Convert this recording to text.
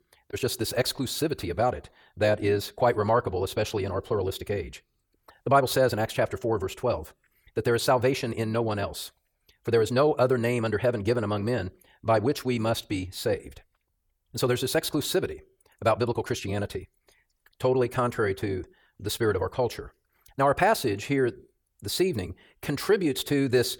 There's just this exclusivity about it. That is quite remarkable, especially in our pluralistic age. The Bible says in Acts chapter 4, verse 12, that there is salvation in no one else, for there is no other name under heaven given among men by which we must be saved. And so there's this exclusivity about biblical Christianity, totally contrary to the spirit of our culture. Now, our passage here this evening contributes to this